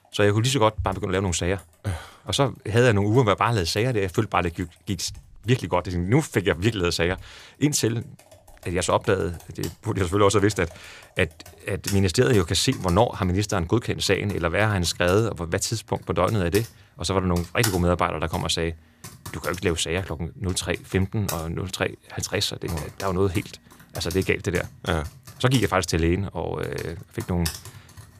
så jeg kunne lige så godt bare begynde at lave nogle sager. Og så havde jeg nogle uger, hvor jeg bare lavede sager, det, jeg følte bare, det gik, gik virkelig godt, tænkte, nu fik jeg virkelig lavet sager, indtil at jeg så opdagede, det burde jeg selvfølgelig også have vidst, at, at ministeriet jo kan se, hvornår har ministeren godkendt sagen, eller hvad har han skrevet, og på hvad tidspunkt på døgnet er det, og så var der nogle rigtig gode medarbejdere, der kom og sagde, du kan jo ikke lave sager kl. 03.15 og 03.50, oh. der er jo noget helt, altså det er galt det der. Ja. Så gik jeg faktisk til lægen, og fik nogle